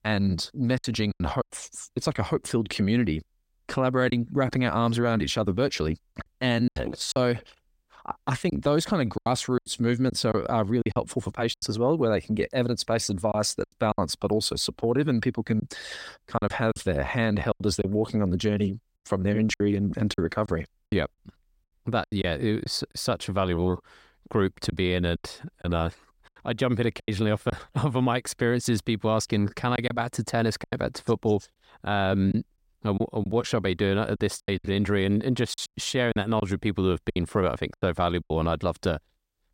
and messaging and hope. F- it's like a hope filled community, collaborating, wrapping our arms around each other virtually. And so. I think those kind of grassroots movements are, are really helpful for patients as well, where they can get evidence based advice that's balanced but also supportive, and people can kind of have their hand held as they're walking on the journey from their injury and, and to recovery. Yep. But yeah, it's such a valuable group to be in. And and I I jump in occasionally off of, of my experiences people asking, can I get back to tennis? Can I get back to football? Um, and what shall I be doing at this stage of the injury? And, and just sharing that knowledge with people who have been through it—I think is so valuable. And I'd love